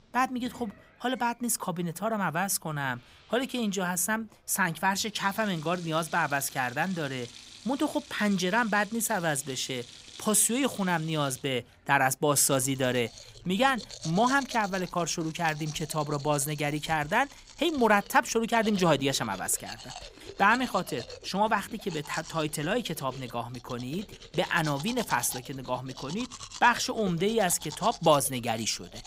بعد میگید خب حالا بعد نیست کابینت ها عوض کنم حالا که اینجا هستم سنگفرش فرش کفم انگار نیاز به عوض کردن داره منتو خب هم بد نیست عوض بشه پاسیوی خونم نیاز به در از بازسازی داره میگن ما هم که اول کار شروع کردیم کتاب را بازنگری کردن هی مرتب شروع کردیم جهادیش هم عوض کردن به همین خاطر شما وقتی که به تایتلای کتاب نگاه میکنید به عناوین فصلا که نگاه میکنید بخش عمده ای از کتاب بازنگری شده